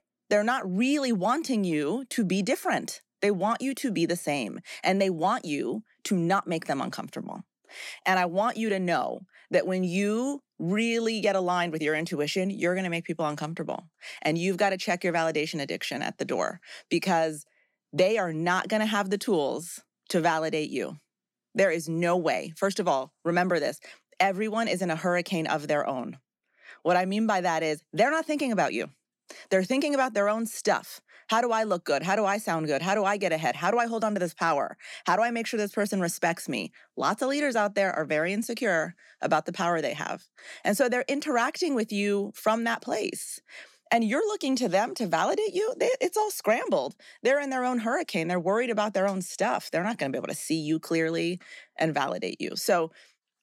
They're not really wanting you to be different. They want you to be the same, and they want you to not make them uncomfortable. And I want you to know. That when you really get aligned with your intuition, you're gonna make people uncomfortable. And you've gotta check your validation addiction at the door because they are not gonna have the tools to validate you. There is no way. First of all, remember this everyone is in a hurricane of their own. What I mean by that is they're not thinking about you. They're thinking about their own stuff. How do I look good? How do I sound good? How do I get ahead? How do I hold on to this power? How do I make sure this person respects me? Lots of leaders out there are very insecure about the power they have. And so they're interacting with you from that place. And you're looking to them to validate you? It's all scrambled. They're in their own hurricane. They're worried about their own stuff. They're not going to be able to see you clearly and validate you. So